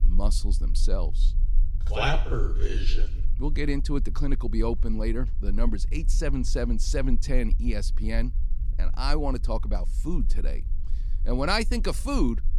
muscles themselves. Clapper vision. We'll get into it. The clinic will be open later. The number is 877 710 ESPN. And I want to talk about food today. And when I think of food,